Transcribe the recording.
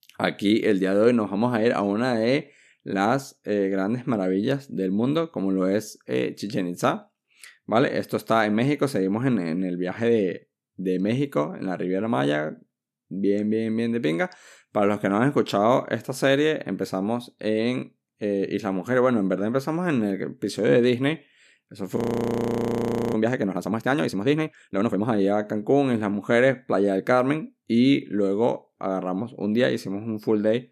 Aquí, el día de hoy, nos vamos a ir a una de las eh, grandes maravillas del mundo. Como lo es eh, Chichen Itza. Vale, esto está en México. Seguimos en, en el viaje de, de México. En la Riviera Maya. Bien, bien, bien de pinga. Para los que no han escuchado esta serie, empezamos en eh, Isla Mujeres. Bueno, en verdad empezamos en el episodio de Disney. Eso fue un viaje que nos lanzamos este año. Hicimos Disney. Luego nos fuimos ahí a Cancún, Isla Mujeres, Playa del Carmen. Y luego agarramos un día, hicimos un full day